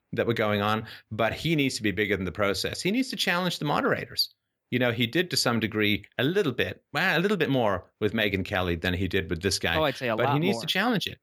that were going on but he needs to be bigger than the process he needs to challenge the moderators you know he did to some degree a little bit well a little bit more with megan kelly than he did with this guy oh, I'd say a but lot he needs more to challenge it